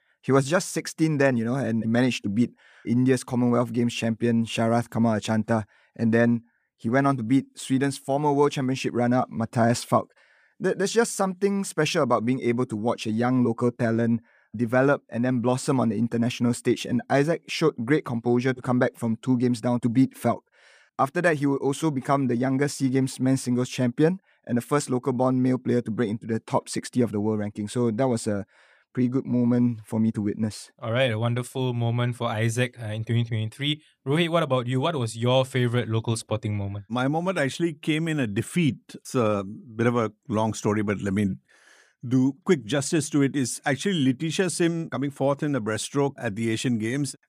He was just 16 then, you know, and managed to beat India's Commonwealth Games champion, Sharath Kamal Achanta. And then he went on to beat Sweden's former World Championship runner, Matthias Falk. There's just something special about being able to watch a young local talent develop and then blossom on the international stage. And Isaac showed great composure to come back from two games down to beat Felt. After that, he would also become the youngest Sea Games men's singles champion and the first local-born male player to break into the top sixty of the world ranking. So that was a pretty good moment for me to witness all right a wonderful moment for isaac uh, in 2023 Rohit, what about you what was your favorite local sporting moment my moment actually came in a defeat it's a bit of a long story but let me do quick justice to it is actually letitia sim coming forth in a breaststroke at the asian games